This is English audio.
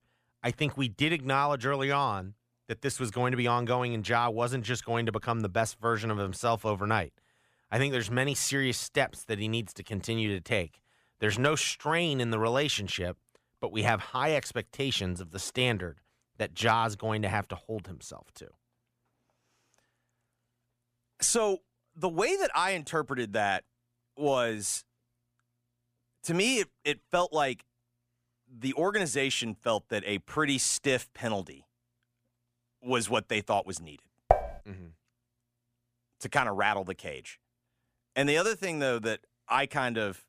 I think we did acknowledge early on that this was going to be ongoing, and Ja wasn't just going to become the best version of himself overnight. I think there's many serious steps that he needs to continue to take. There's no strain in the relationship, but we have high expectations of the standard that Jaw's going to have to hold himself to. So the way that I interpreted that was, to me, it, it felt like the organization felt that a pretty stiff penalty was what they thought was needed. Mm-hmm. to kind of rattle the cage. And the other thing though that I kind of